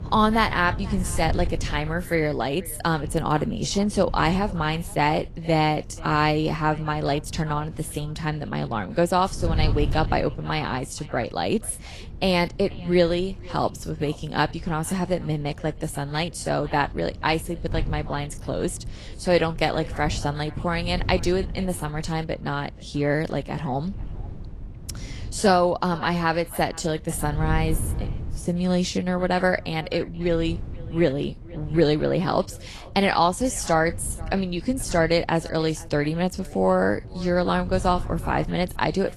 on that app, you can set like a timer for your lights. Um, it's an automation, so I have mine set that I have my lights turn on at the same time that my alarm goes off. So when I wake up, I open my eyes to bright lights, and it really helps with waking up. You can also have it mimic like the sunlight, so that really I sleep with like my blinds closed, so I don't get like fresh sunlight pouring in. I do it in the summertime, but not here, like at home. So um, I have it set to like the sunrise. Simulation or whatever, and it really, really, really, really helps. And it also starts, I mean, you can start it as early as 30 minutes before your alarm goes off, or five minutes. I do it